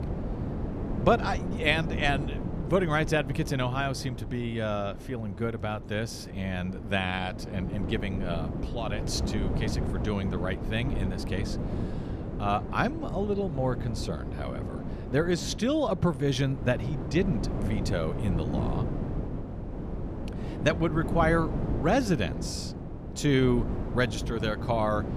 but I, and and voting rights advocates in Ohio seem to be uh, feeling good about this and that, and, and giving uh, plaudits to Kasich for doing the right thing in this case. Uh, I'm a little more concerned, however. There is still a provision that he didn't veto in the law that would require residents to register their car.